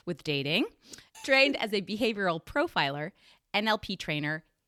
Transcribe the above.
with dating. Trained as a behavioral profiler, NLP trainer.